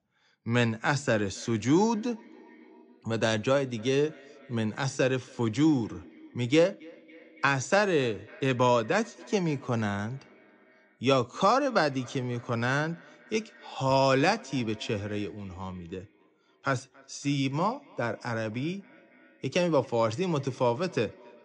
من اثر سجود و در جای دیگه من اثر فجور میگه اثر عبادتی که میکنند یا کار بدی که میکنند یک حالتی به چهره اونها میده پس سیما در عربی کمی با فارسی متفاوته